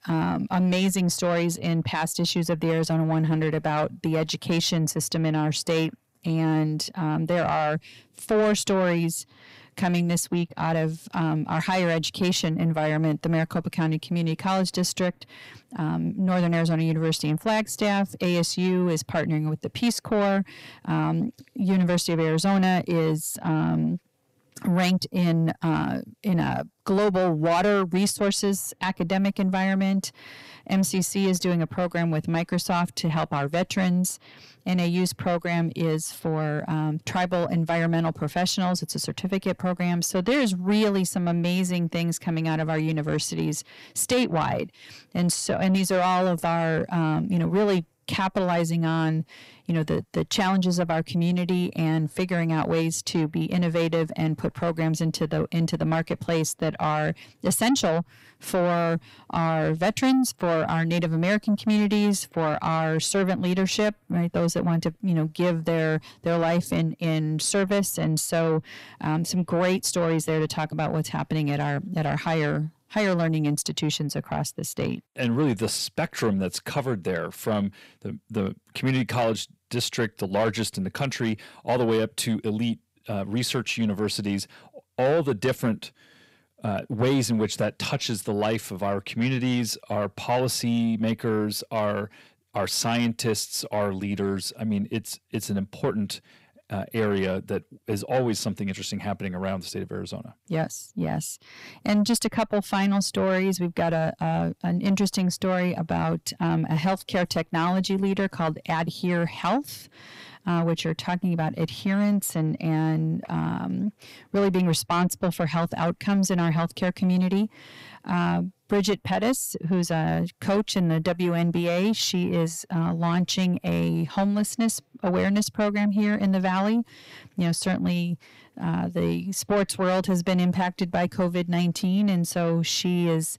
um, amazing stories in past issues of the Arizona 100 about the education system in our state. And um, there are four stories coming this week out of um, our higher education environment the Maricopa County Community College District, um, Northern Arizona University, and Flagstaff. ASU is partnering with the Peace Corps. Um, University of Arizona is. Um, ranked in uh, in a global water resources academic environment mcc is doing a program with microsoft to help our veterans and a use program is for um, tribal environmental professionals it's a certificate program so there's really some amazing things coming out of our universities statewide and so and these are all of our um, you know really capitalizing on you know the, the challenges of our community and figuring out ways to be innovative and put programs into the into the marketplace that are essential for our veterans, for our Native American communities, for our servant leadership—right, those that want to you know give their their life in in service—and so um, some great stories there to talk about what's happening at our at our higher higher learning institutions across the state, and really the spectrum that's covered there from the the community college. District, the largest in the country, all the way up to elite uh, research universities, all the different uh, ways in which that touches the life of our communities, our policymakers, our our scientists, our leaders. I mean, it's it's an important. Uh, area that is always something interesting happening around the state of Arizona. Yes, yes, and just a couple final stories. We've got a, a an interesting story about um, a healthcare technology leader called Adhere Health, uh, which are talking about adherence and and um, really being responsible for health outcomes in our healthcare community. Uh, Bridget Pettis who's a coach in the WNBA she is uh, launching a homelessness awareness program here in the valley you know certainly uh, the sports world has been impacted by COVID nineteen, and so she is